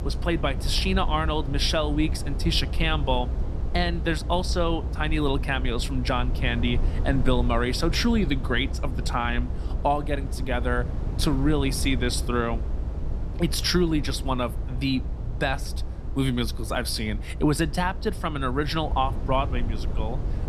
was played by tishina arnold michelle weeks and tisha campbell and there's also tiny little cameos from john candy and bill murray so truly the greats of the time all getting together to really see this through it's truly just one of the best movie musicals i've seen it was adapted from an original off-broadway musical